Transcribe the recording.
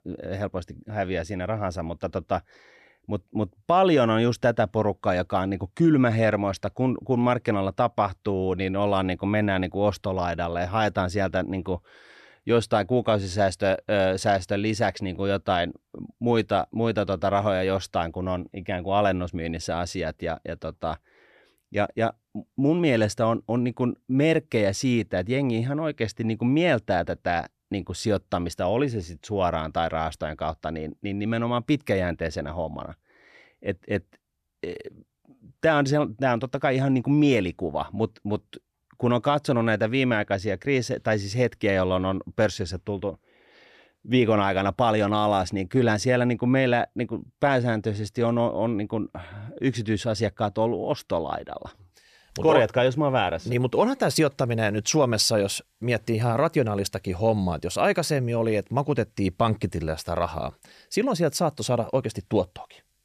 helposti häviää siinä rahansa, mutta tota, mut, mut paljon on just tätä porukkaa, joka on niin kylmähermoista, kun, kun, markkinoilla tapahtuu, niin ollaan niin kun, mennään niin ostolaidalle ja haetaan sieltä niin jostain kuukausisäästön lisäksi niin jotain muita, muita tota, rahoja jostain, kun on ikään kuin alennusmyynnissä asiat. Ja, ja, tota, ja, ja mun mielestä on, on niin merkkejä siitä, että jengi ihan oikeasti niin mieltää tätä niin sijoittamista, oli se suoraan tai rahastojen kautta, niin, niin nimenomaan pitkäjänteisenä hommana. Tämä on, on, totta kai ihan niin mielikuva, mutta mut, kun on katsonut näitä viimeaikaisia kriisejä, tai siis hetkiä, jolloin on pörssissä tultu viikon aikana paljon alas, niin kyllähän siellä niin meillä niin pääsääntöisesti on, on niin yksityisasiakkaat on ollut ostolaidalla. Mut Korjatkaa, on, jos mä oon väärässä. Niin, mutta onhan tämä sijoittaminen nyt Suomessa, jos miettii ihan rationaalistakin hommaa, jos aikaisemmin oli, että makutettiin pankkitille rahaa, silloin sieltä saattoi saada oikeasti tuottoakin.